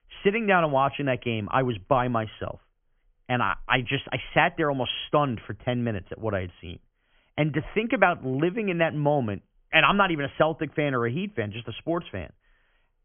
Sitting down and watching that game, I was by myself. And I, I just I sat there almost stunned for 10 minutes at what I had seen. And to think about living in that moment, and I'm not even a Celtic fan or a Heat fan, just a sports fan.